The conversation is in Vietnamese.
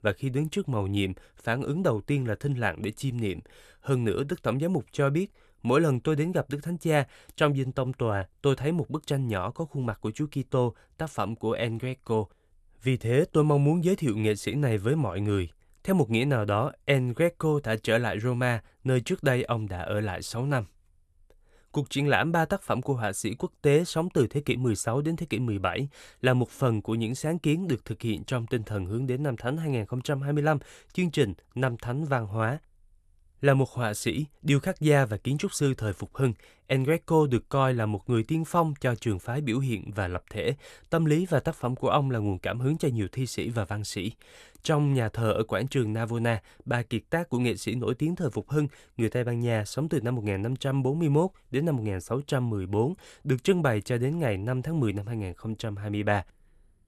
và khi đứng trước màu nhiệm, phản ứng đầu tiên là thinh lặng để chiêm niệm. Hơn nữa, Đức Tổng Giám Mục cho biết, Mỗi lần tôi đến gặp Đức Thánh Cha, trong dinh tông tòa, tôi thấy một bức tranh nhỏ có khuôn mặt của Chúa Kitô, tác phẩm của En Greco. Vì thế, tôi mong muốn giới thiệu nghệ sĩ này với mọi người. Theo một nghĩa nào đó, En Greco đã trở lại Roma, nơi trước đây ông đã ở lại 6 năm. Cuộc triển lãm ba tác phẩm của họa sĩ quốc tế sống từ thế kỷ 16 đến thế kỷ 17 là một phần của những sáng kiến được thực hiện trong tinh thần hướng đến năm thánh 2025, chương trình Năm Thánh Văn Hóa là một họa sĩ, điêu khắc gia và kiến trúc sư thời Phục hưng, Greco được coi là một người tiên phong cho trường phái biểu hiện và lập thể. Tâm lý và tác phẩm của ông là nguồn cảm hứng cho nhiều thi sĩ và văn sĩ. Trong nhà thờ ở quảng trường Navona, ba kiệt tác của nghệ sĩ nổi tiếng thời Phục hưng, người Tây Ban Nha sống từ năm 1541 đến năm 1614, được trưng bày cho đến ngày 5 tháng 10 năm 2023.